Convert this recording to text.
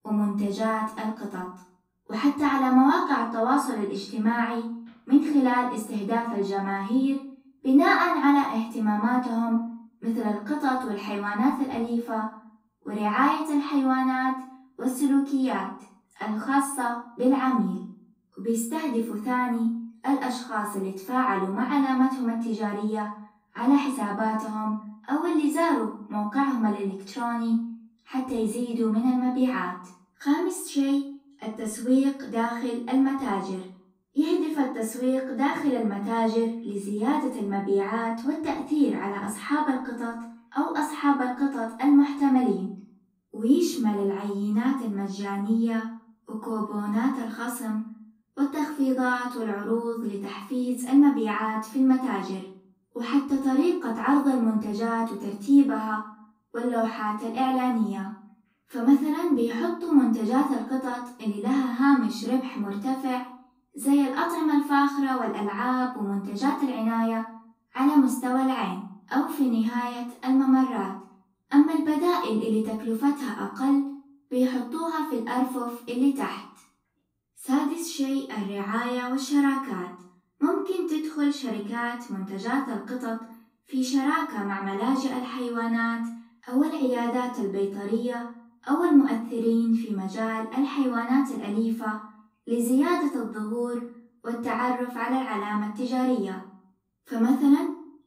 ومنتجات القطط، وحتى على مواقع التواصل الاجتماعي. من خلال استهداف الجماهير بناءً على اهتماماتهم مثل القطط والحيوانات الأليفة ورعاية الحيوانات والسلوكيات الخاصة بالعميل. وبيستهدفوا ثاني الأشخاص اللي تفاعلوا مع علامتهم التجارية على حساباتهم أو اللي زاروا موقعهم الإلكتروني حتى يزيدوا من المبيعات. خامس شيء، التسويق داخل المتاجر. يهدف التسويق داخل المتاجر لزياده المبيعات والتاثير على اصحاب القطط او اصحاب القطط المحتملين ويشمل العينات المجانيه وكوبونات الخصم والتخفيضات والعروض لتحفيز المبيعات في المتاجر وحتى طريقه عرض المنتجات وترتيبها واللوحات الاعلانيه فمثلا بيحطوا منتجات القطط اللي لها هامش ربح مرتفع زي الاطعمه الفاخره والالعاب ومنتجات العنايه على مستوى العين او في نهايه الممرات اما البدائل اللي تكلفتها اقل بيحطوها في الارفف اللي تحت سادس شيء الرعايه والشراكات ممكن تدخل شركات منتجات القطط في شراكه مع ملاجئ الحيوانات او العيادات البيطريه او المؤثرين في مجال الحيوانات الاليفه لزيادة الظهور والتعرف على العلامة التجارية فمثلا